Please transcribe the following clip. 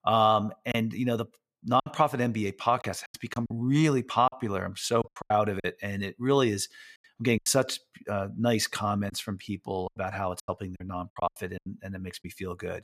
Um, and you know, the nonprofit MBA podcast has become really popular. I'm so proud of it, and it really is. I'm getting such uh, nice comments from people about how it's helping their nonprofit, and, and it makes me feel